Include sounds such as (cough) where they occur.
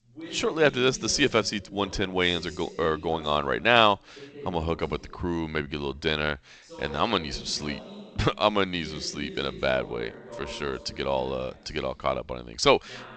shortly after this, the CFFC 110 weigh-ins are go- are going on right now. I'm gonna hook up with the crew, maybe get a little dinner, and I'm gonna need some sleep. (laughs) I'm gonna need some sleep in a bad way for sure to get all uh, to get all caught up on anything. So,